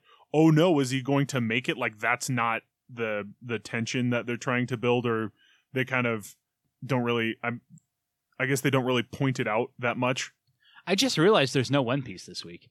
oh no is he going to make it like that's not the the tension that they're trying to build or they kind of don't really I I guess they don't really point it out that much. I just realized there's no one piece this week.